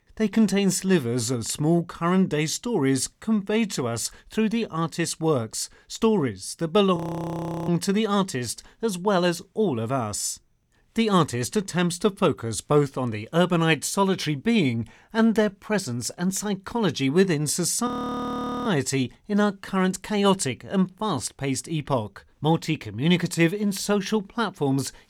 They contain slivers of small current day stories conveyed to us through the artist's works, stories that belong to the artist as well as all of us. The artist attempts to focus both on the urbanite solitary being and their presence and psychology within society in our current chaotic and fast paced epoch, multi communicative in social platforms